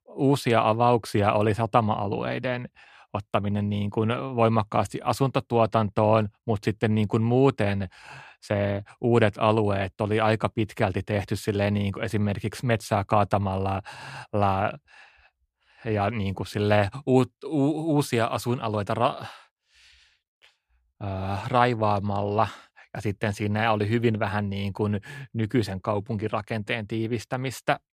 uusia avauksia oli satama-alueiden ottaminen niin kuin voimakkaasti asuntotuotantoon, mutta sitten niin kuin muuten se uudet alueet oli aika pitkälti tehty niin kuin esimerkiksi metsää kaatamalla la, ja niin kuin uut, u, uusia asuinalueita ra, ää, raivaamalla – ja sitten siinä oli hyvin vähän niin kuin nykyisen kaupunkirakenteen tiivistämistä.